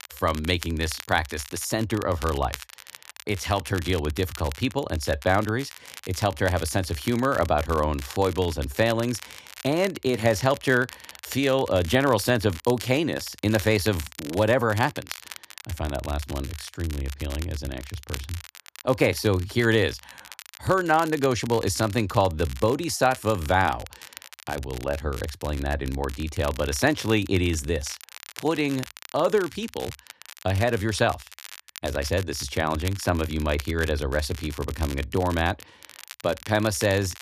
from making this practice the center of her life. It's helped her deal with difficult people and set boundaries. It's helped her have a sense of humor about her own foibles and failings. And it has helped her feel a general sense of okayness in the face of whatever happens. I find that last one extremely appealing as an anxious person. Okay, so here it is. Her non negotiable is something called the Bodhisattva vow. I will let her explain that in more detail, but essentially it is this putting other people ahead of yourself. As I said, this is challenging. Some of you might hear it as a recipe for becoming a doormat. But Pema says